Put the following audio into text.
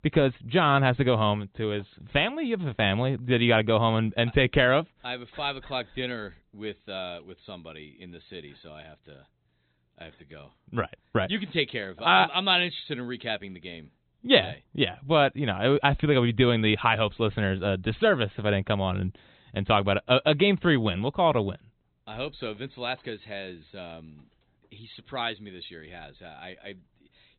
because John has to go home to his family. You have a family that you got to go home and, and take care of. I have a five o'clock dinner with, uh, with somebody in the city, so I have to. I have to go. Right, right. You can take care of it. I'm, uh, I'm not interested in recapping the game. Yeah, today. yeah. But, you know, I, I feel like I'll be doing the High Hopes listeners a disservice if I didn't come on and, and talk about it. A, a Game 3 win. We'll call it a win. I hope so. Vince Velasquez has—he um, surprised me this year. He has. I, I,